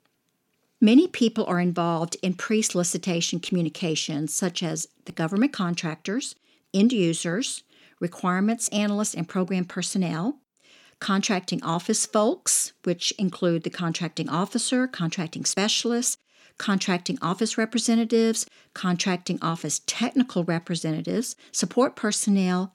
Many people are involved in pre solicitation communications, such as the government contractors, end users, requirements analysts, and program personnel, contracting office folks, which include the contracting officer, contracting specialists, contracting office representatives, contracting office technical representatives, support personnel,